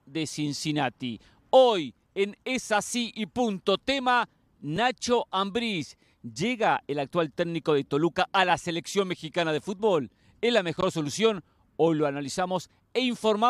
de Cincinnati. Hoy, en Es Así y Punto, tema Nacho Ambriz. ¿Llega el actual técnico de Toluca a la selección mexicana de fútbol? Es la mejor solución. Hoy lo analizamos e